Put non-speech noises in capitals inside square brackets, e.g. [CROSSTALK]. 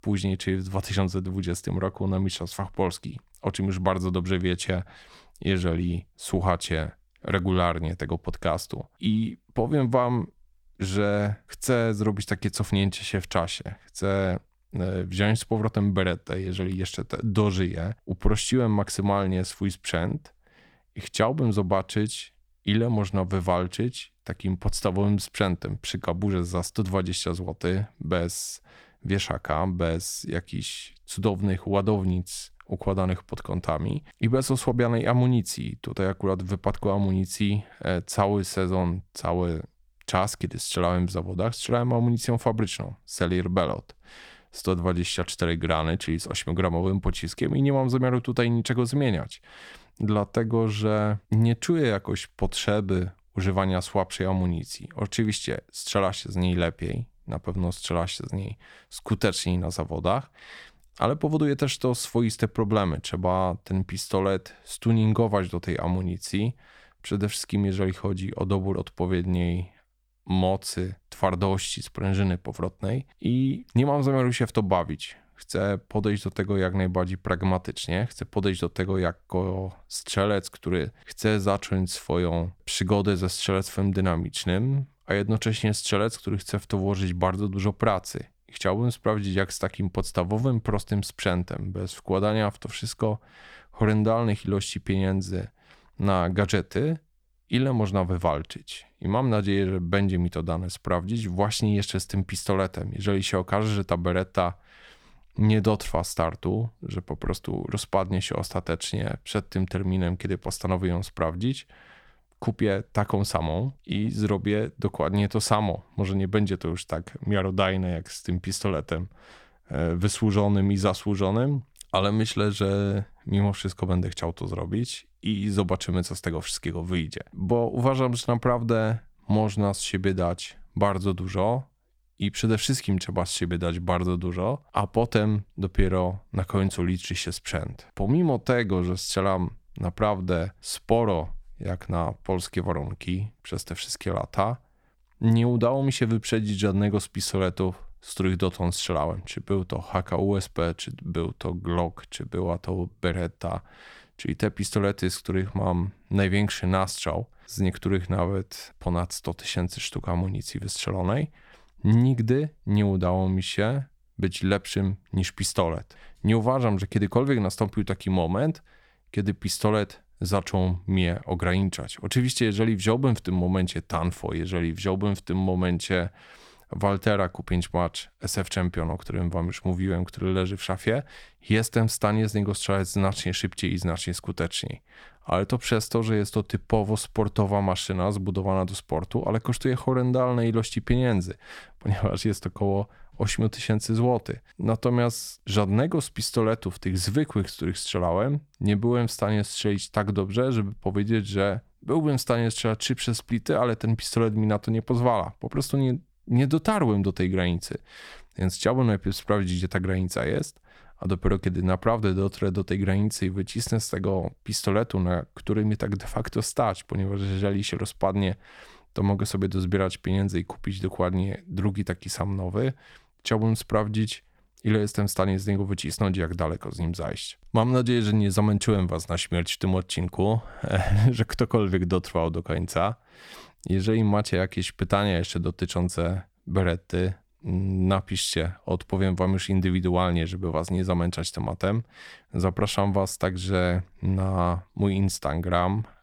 później, czyli w 2020 roku na Mistrzostwach Polski. O czym już bardzo dobrze wiecie, jeżeli słuchacie regularnie tego podcastu, i powiem Wam, że chcę zrobić takie cofnięcie się w czasie. Chcę wziąć z powrotem beretę, jeżeli jeszcze te dożyję. Uprościłem maksymalnie swój sprzęt i chciałbym zobaczyć, ile można wywalczyć takim podstawowym sprzętem. Przy kaburze za 120 zł, bez wieszaka, bez jakichś cudownych ładownic układanych pod kątami i bez osłabianej amunicji. Tutaj akurat w wypadku amunicji cały sezon, cały czas, kiedy strzelałem w zawodach, strzelałem amunicją fabryczną Sellier Belot. 124 grany, czyli z 8 gramowym pociskiem i nie mam zamiaru tutaj niczego zmieniać. Dlatego, że nie czuję jakoś potrzeby używania słabszej amunicji. Oczywiście strzela się z niej lepiej, na pewno strzela się z niej skuteczniej na zawodach, ale powoduje też to swoiste problemy. Trzeba ten pistolet stuningować do tej amunicji, przede wszystkim jeżeli chodzi o dobór odpowiedniej mocy, twardości sprężyny powrotnej. I nie mam zamiaru się w to bawić. Chcę podejść do tego jak najbardziej pragmatycznie. Chcę podejść do tego jako strzelec, który chce zacząć swoją przygodę ze strzelectwem dynamicznym, a jednocześnie strzelec, który chce w to włożyć bardzo dużo pracy. Chciałbym sprawdzić, jak z takim podstawowym, prostym sprzętem, bez wkładania w to wszystko horrendalnych ilości pieniędzy na gadżety, ile można wywalczyć. I mam nadzieję, że będzie mi to dane sprawdzić właśnie jeszcze z tym pistoletem. Jeżeli się okaże, że ta bereta nie dotrwa startu, że po prostu rozpadnie się ostatecznie przed tym terminem, kiedy postanowię ją sprawdzić. Kupię taką samą i zrobię dokładnie to samo. Może nie będzie to już tak miarodajne jak z tym pistoletem, wysłużonym i zasłużonym, ale myślę, że mimo wszystko będę chciał to zrobić i zobaczymy, co z tego wszystkiego wyjdzie. Bo uważam, że naprawdę można z siebie dać bardzo dużo i przede wszystkim trzeba z siebie dać bardzo dużo, a potem dopiero na końcu liczy się sprzęt. Pomimo tego, że strzelam naprawdę sporo, jak na polskie warunki, przez te wszystkie lata, nie udało mi się wyprzedzić żadnego z pistoletów, z których dotąd strzelałem. Czy był to HK USP, czy był to Glock, czy była to Beretta. Czyli te pistolety, z których mam największy nastrzał, z niektórych nawet ponad 100 tysięcy sztuk amunicji wystrzelonej, nigdy nie udało mi się być lepszym niż pistolet. Nie uważam, że kiedykolwiek nastąpił taki moment, kiedy pistolet, Zaczął mnie ograniczać. Oczywiście, jeżeli wziąłbym w tym momencie tanfo, jeżeli wziąłbym w tym momencie Waltera kupić, 5 Match SF Champion, o którym Wam już mówiłem, który leży w szafie, jestem w stanie z niego strzelać znacznie szybciej i znacznie skuteczniej. Ale to przez to, że jest to typowo sportowa maszyna zbudowana do sportu, ale kosztuje horrendalne ilości pieniędzy, ponieważ jest to około. 8000 zł. Natomiast żadnego z pistoletów, tych zwykłych, z których strzelałem, nie byłem w stanie strzelić tak dobrze, żeby powiedzieć, że byłbym w stanie strzelać trzy przez splity, ale ten pistolet mi na to nie pozwala. Po prostu nie, nie dotarłem do tej granicy. Więc chciałbym najpierw sprawdzić, gdzie ta granica jest, a dopiero kiedy naprawdę dotrę do tej granicy i wycisnę z tego pistoletu, na który mi tak de facto stać, ponieważ jeżeli się rozpadnie, to mogę sobie dozbierać pieniędzy i kupić dokładnie drugi taki sam nowy, chciałbym sprawdzić, ile jestem w stanie z niego wycisnąć i jak daleko z nim zajść. Mam nadzieję, że nie zamęczyłem Was na śmierć w tym odcinku, [GRYM] że ktokolwiek dotrwał do końca. Jeżeli macie jakieś pytania jeszcze dotyczące berety, napiszcie. odpowiem Wam już indywidualnie, żeby was nie zamęczać tematem. Zapraszam Was także na mój Instagram.